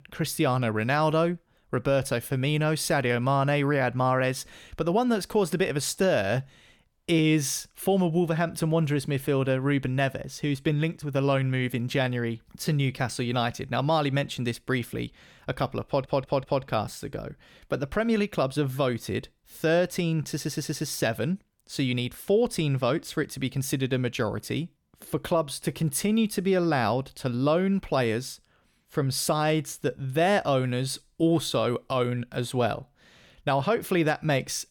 Cristiano Ronaldo, Roberto Firmino, Sadio Mane, Riyad Mahrez, but the one that's caused a bit of a stir is former Wolverhampton Wanderers midfielder Ruben Neves, who's been linked with a loan move in January to Newcastle United. Now, Marley mentioned this briefly a couple of podcasts ago, but the Premier League clubs have voted 13 to 7. So you need 14 votes for it to be considered a majority for clubs to continue to be allowed to loan players from sides that their owners also own as well. Now, hopefully, that makes